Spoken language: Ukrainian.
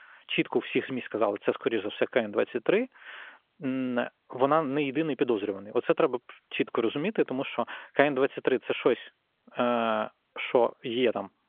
чітко всіх ЗМІ сказали, що це скоріше за все, кн 23 вона не єдиний підозрюваний, оце треба чітко розуміти, тому що КН-23 це щось, що є там